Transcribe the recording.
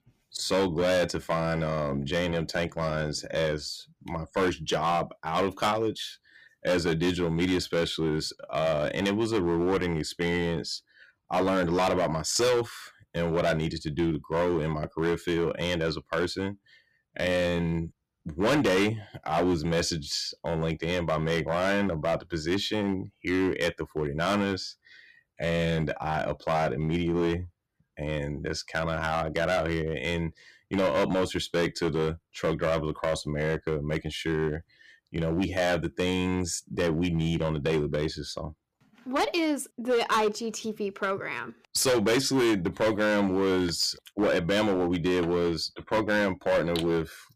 so glad to find um, J&M Tank Lines as my first job out of college. As a digital media specialist, uh, and it was a rewarding experience. I learned a lot about myself and what I needed to do to grow in my career field and as a person. And one day I was messaged on LinkedIn by Meg Ryan about the position here at the 49ers, and I applied immediately. And that's kind of how I got out here. And, you know, utmost respect to the truck drivers across America, making sure. You know we have the things that we need on a daily basis. So, what is the IGTV program? So basically, the program was what well at Bama. What we did was the program partnered with